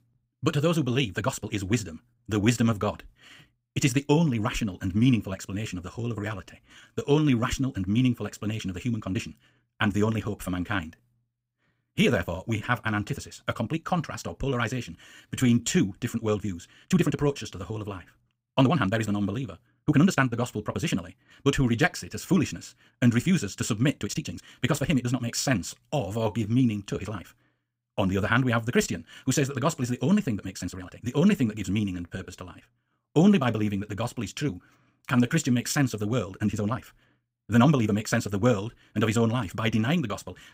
but to those who believe the gospel is wisdom the wisdom of god it is the only rational and meaningful explanation of the whole of reality the only rational and meaningful explanation of the human condition and the only hope for mankind. Here, therefore, we have an antithesis, a complete contrast or polarisation between two different worldviews, two different approaches to the whole of life. On the one hand, there is the non believer, who can understand the gospel propositionally, but who rejects it as foolishness and refuses to submit to its teachings because for him it does not make sense. Of or give meaning to his life. On the other hand, we have the Christian who says that the gospel is the only thing that makes sense of reality, the only thing that gives meaning and purpose to life. Only by believing that the gospel is true can the Christian make sense of the world and his own life. The non believer makes sense of the world and of his own life by denying the gospel